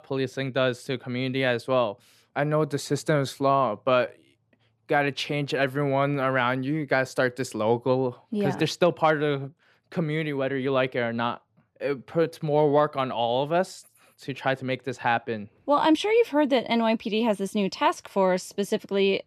policing does to community as well i know the system is flawed but you gotta change everyone around you you gotta start this local yeah. because they're still part of the community whether you like it or not it puts more work on all of us to try to make this happen. Well, I'm sure you've heard that NYPD has this new task force specifically